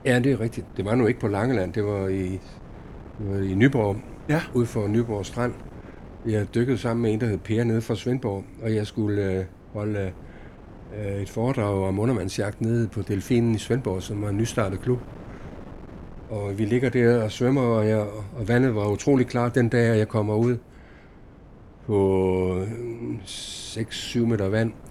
Ja, det er rigtigt. Det var nu ikke på Langeland, det var i, det var i Nyborg, ja. ude for Nyborg Strand. Jeg dykkede sammen med en, der hed Per, nede fra Svendborg, og jeg skulle øh, holde et foredrag om undervandsjagt nede på Delfinen i Svendborg, som var en nystartet klub. Og vi ligger der og svømmer, og, og, vandet var utrolig klart den dag, jeg kommer ud på 6-7 meter vand.